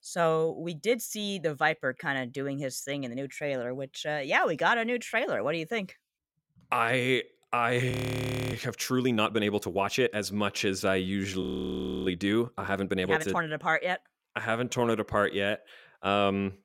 so we did see the Viper kind of doing his thing in the new trailer, which uh, yeah, we got a new trailer. What do you think? I I have truly not been able to watch it as much as I usually do. I haven't been able you haven't to Haven't torn it apart yet. I haven't torn it apart yet. Um,